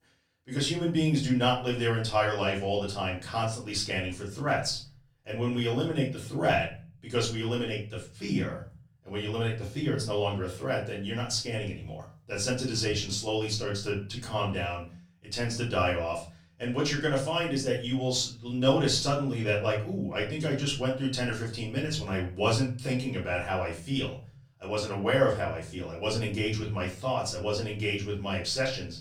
because human beings do not live their entire life all the time, constantly scanning for threats. And when we eliminate the threat, because we eliminate the fear, and when you eliminate the fear, it's no longer a threat, then you're not scanning anymore. That sensitization slowly starts to, to calm down, it tends to die off. And what you're going to find is that you will notice suddenly that, like, ooh, I think I just went through 10 or 15 minutes when I wasn't thinking about how I feel. I wasn't aware of how I feel. I wasn't engaged with my thoughts. I wasn't engaged with my obsessions.